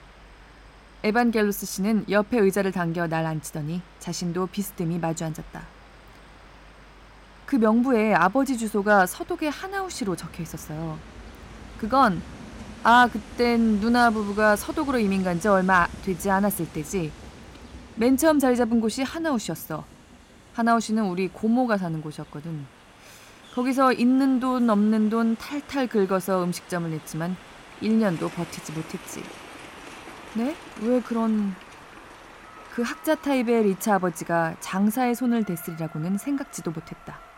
에반겔루스 씨는 옆에 의자를 당겨 날 앉히더니 자신도 비스듬히 마주 앉았다. 그 명부에 아버지 주소가 서독의 하나우시로 적혀 있었어요. 그건 아, 그땐 누나 부부가 서독으로 이민 간지 얼마 되지 않았을 때지. 맨 처음 자리 잡은 곳이 하나우시였어. 하나우시는 우리 고모가 사는 곳이었거든. 거기서 있는 돈, 없는 돈 탈탈 긁어서 음식점을 냈지만 1년도 버티지 못했지. 네? 왜 그런, 그 학자 타입의 리차 아버지가 장사에 손을 댔으리라고는 생각지도 못했다.